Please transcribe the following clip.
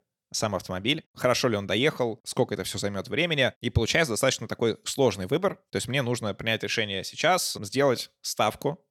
сам автомобиль, хорошо ли он доехал, сколько это все займет времени, и получается достаточно такой сложный выбор, то есть мне нужно принять решение сейчас, сделать ставку